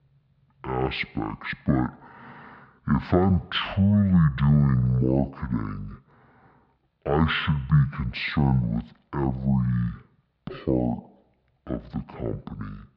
aspects, but if I'm truly doing marketing, I should be concerned with every part of the company